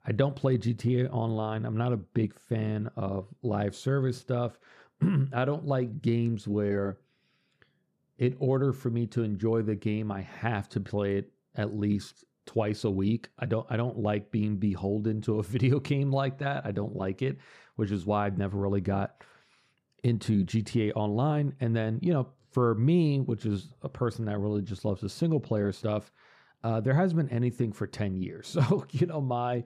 I don't play GTA online. I'm not a big fan of live service stuff. I don't like games where in order for me to enjoy the game I have to play it at least twice a week i don't i don't like being beholden to a video game like that i don't like it which is why i've never really got into gta online and then you know for me which is a person that really just loves the single player stuff uh there hasn't been anything for 10 years so you know my